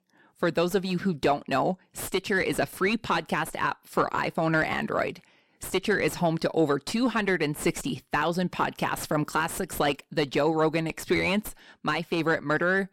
For those of you who don't know, Stitcher is a free podcast app for iPhone or Android. Stitcher is home to over 260,000 podcasts from classics like The Joe Rogan Experience, My Favorite Murderer,